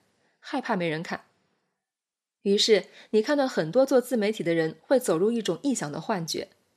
，害怕没人看。于是你看到很多做自媒体的人会走入一种臆想的幻觉